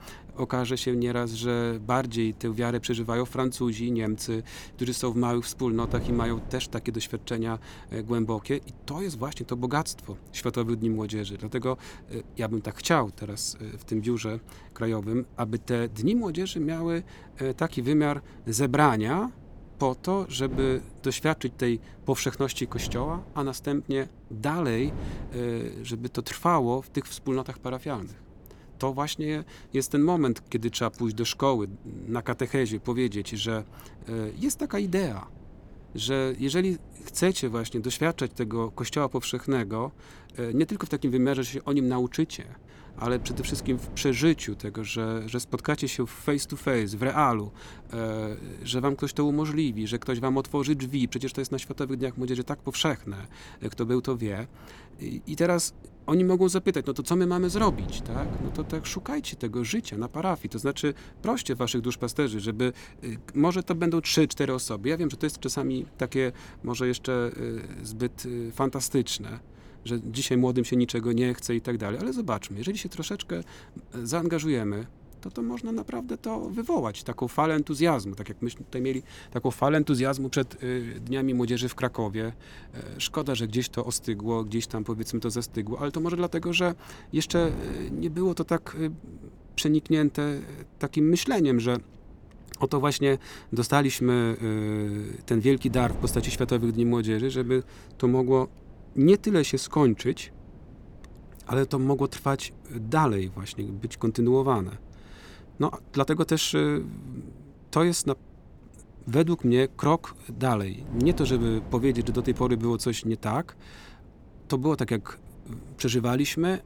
okaże się nieraz, że bardziej tę wiarę przeżywają Francuzi, Niemcy, którzy są w małych wspólnotach i mają też takie doświadczenia głębokie. I to jest właśnie to bogactwo Światowych Dni Młodzieży. Dlatego ja bym tak chciał teraz w tym biurze krajowym, aby te dni młodzieży miały taki wymiar zebrania. Po to, żeby doświadczyć tej powszechności Kościoła, a następnie dalej, żeby to trwało w tych wspólnotach parafialnych. To właśnie jest ten moment, kiedy trzeba pójść do szkoły, na katechezie powiedzieć, że jest taka idea że jeżeli chcecie właśnie doświadczać tego kościoła powszechnego, nie tylko w takim wymiarze, że się o nim nauczycie, ale przede wszystkim w przeżyciu tego, że, że spotkacie się face-to-face, face, w realu, że wam ktoś to umożliwi, że ktoś wam otworzy drzwi, przecież to jest na Światowych Dniach Młodzieży tak powszechne, kto był to wie. I teraz... Oni mogą zapytać, no to co my mamy zrobić, tak? No to tak szukajcie tego życia na parafii, to znaczy proście Waszych dusz pasterzy, żeby może to będą trzy-cztery osoby. Ja wiem, że to jest czasami takie może jeszcze zbyt fantastyczne, że dzisiaj młodym się niczego nie chce i tak dalej, ale zobaczmy, jeżeli się troszeczkę zaangażujemy, to to można naprawdę to wywołać, taką falę entuzjazmu, tak jak myśmy tutaj mieli taką falę entuzjazmu przed Dniami Młodzieży w Krakowie. Szkoda, że gdzieś to ostygło, gdzieś tam powiedzmy to zastygło, ale to może dlatego, że jeszcze nie było to tak przeniknięte takim myśleniem, że oto właśnie dostaliśmy ten wielki dar w postaci światowych dni młodzieży, żeby to mogło nie tyle się skończyć, ale to mogło trwać dalej, właśnie być kontynuowane. No, dlatego też y, to jest na, według mnie krok dalej. Nie to, żeby powiedzieć, że do tej pory było coś nie tak, to było tak, jak przeżywaliśmy,